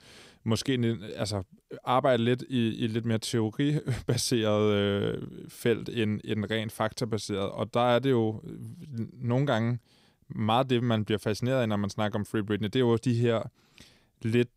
måske lidt, altså arbejde lidt i i lidt mere teori-baseret øh, felt end, end rent faktabaseret, og der er det jo øh, nogle gange meget det, man bliver fascineret af, når man snakker om Free Britney, det er jo de her